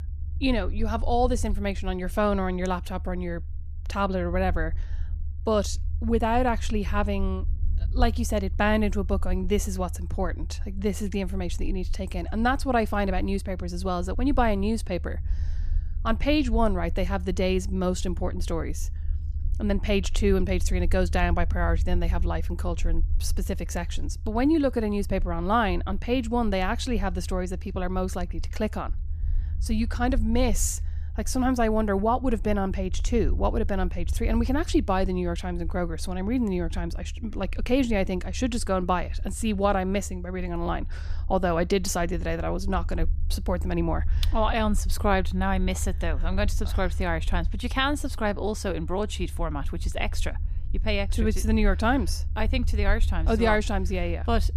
you know, you have all this information on your phone or on your laptop or on your tablet or whatever. But without actually having Like you said, it bound into a book going, This is what's important. Like this is the information that you need to take in. And that's what I find about newspapers as well, is that when you buy a newspaper, on page one, right, they have the day's most important stories. And then page two and page three and it goes down by priority. Then they have life and culture and specific sections. But when you look at a newspaper online, on page one they actually have the stories that people are most likely to click on. So you kind of miss like sometimes I wonder what would have been on page two, what would have been on page three, and we can actually buy the New York Times in Kroger. So when I'm reading the New York Times, I sh- like occasionally I think I should just go and buy it and see what I'm missing by reading online. Although I did decide the other day that I was not going to support them anymore. Oh, I unsubscribed. Now I miss it though. I'm going to subscribe okay. to the Irish Times, but you can subscribe also in broadsheet format, which is extra. You pay extra. It, to, to the New York Times. I think to the Irish Times. Oh, the well. Irish Times. Yeah, yeah. But